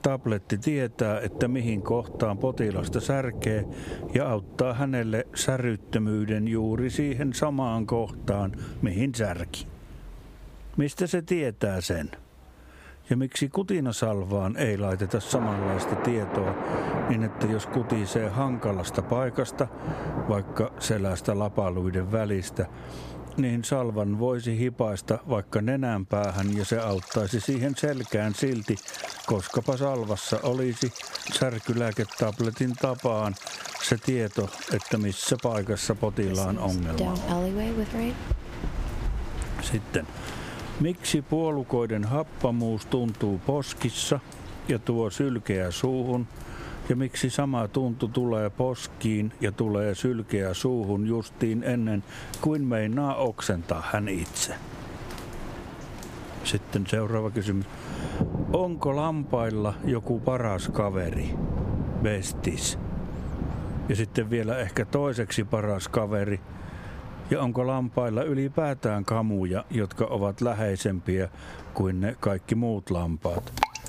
tietää, että mihin kohtaan potilasta särkee ja auttaa hänelle säryttömyyden juuri siihen samaan kohtaan, mihin särki. Mistä se tietää sen? Ja miksi kutina salvaan ei laiteta samanlaista tietoa, niin että jos kutisee hankalasta paikasta, vaikka selästä lapaluiden välistä, niin salvan voisi hipaista vaikka nenän päähän, ja se auttaisi siihen selkään silti, koska salvassa olisi särkylääketabletin tapaan se tieto, että missä paikassa potilaan ongelma on. Sitten, miksi puolukoiden happamuus tuntuu poskissa ja tuo sylkeä suuhun, ja miksi sama tuntu tulee poskiin ja tulee sylkeä suuhun justiin ennen kuin meinaa oksentaa hän itse? Sitten seuraava kysymys. Onko lampailla joku paras kaveri? Bestis. Ja sitten vielä ehkä toiseksi paras kaveri. Ja onko lampailla ylipäätään kamuja, jotka ovat läheisempiä kuin ne kaikki muut lampaat?